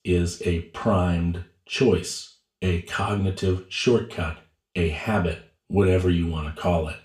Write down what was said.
is a primed choice a cognitive shortcut a habit whatever you want to call it